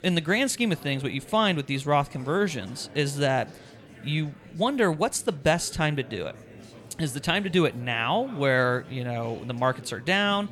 in the grand scheme of things, what you find with these Roth conversions is that you wonder what's the best time to do it is the time to do it now where you know the markets are down